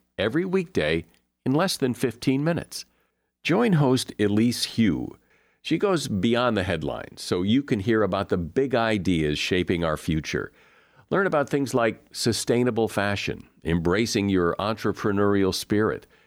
every weekday in less than 15 minutes. Join host Elise Hugh. She goes beyond the headlines so you can hear about the big ideas shaping our future. Learn about things like sustainable fashion, embracing your entrepreneurial spirit,